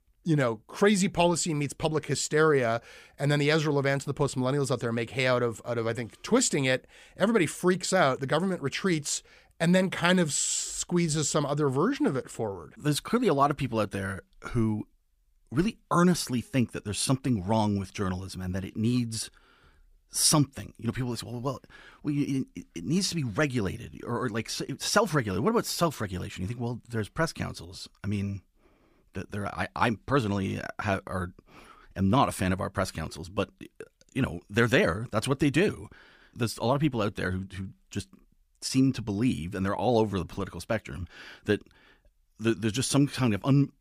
you know, crazy policy meets public hysteria, and then the Ezra Levants and the post millennials out there make hay out of out of I think twisting it. Everybody freaks out. The government retreats, and then kind of squeezes some other version of it forward. There's clearly a lot of people out there who really earnestly think that there's something wrong with journalism and that it needs something you know people say well well we, it, it needs to be regulated or, or like self-regulated what about self-regulation you think well there's press councils I mean there I I personally have, are am not a fan of our press councils but you know they're there that's what they do there's a lot of people out there who, who just seem to believe and they're all over the political spectrum that there's just some kind of